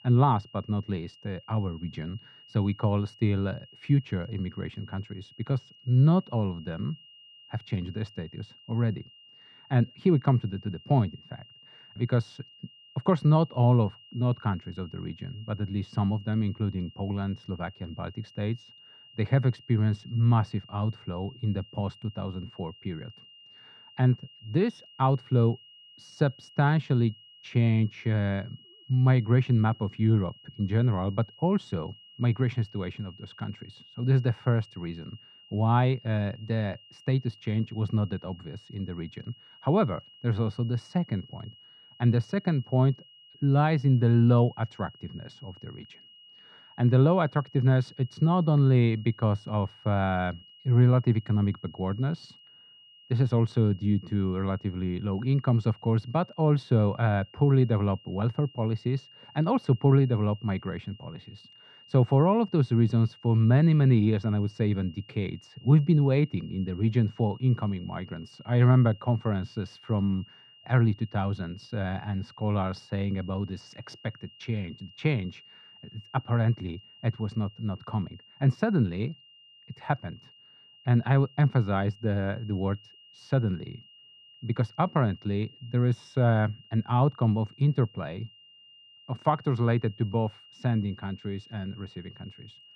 And last but not least, uh, our region. So we call still uh, future immigration countries because not all of them have changed their status already. And here we come to the to the point in fact, because of course not all of not countries of the region, but at least some of them, including Poland, Slovakia and Baltic states, they have experienced massive outflow in the post 2004 period. And this outflow substantially changed uh, migration map of Europe in general, but also, Migration situation of those countries. So, this is the first reason why uh, the status change was not that obvious in the region. However, there's also the second point. And the second point lies in the low attractiveness of the region. And the low attractiveness, it's not only because of uh, relative economic backwardness this is also due to relatively low incomes of course but also uh, poorly developed welfare policies and also poorly developed migration policies so for all of those reasons for many many years and i would say even decades we've been waiting in the region for incoming migrants i remember conferences from early 2000s uh, and scholars saying about this expected change the change apparently it was not, not coming and suddenly it happened and I will emphasize the, the word suddenly, because apparently there is uh, an outcome of interplay of factors related to both sending countries and receiving countries.